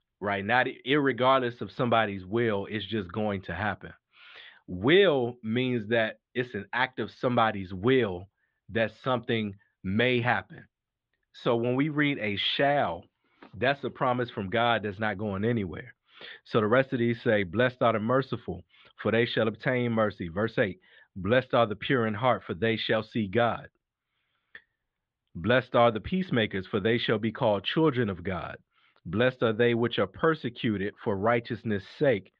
right? Not irregardless of somebody's will, it's just going to happen. Will means that it's an act of somebody's will that something may happen. So when we read a shall, that's a promise from God that's not going anywhere. So the rest of these say, Blessed are the merciful, for they shall obtain mercy. Verse 8 Blessed are the pure in heart, for they shall see God. Blessed are the peacemakers, for they shall be called children of God. Blessed are they which are persecuted for righteousness' sake,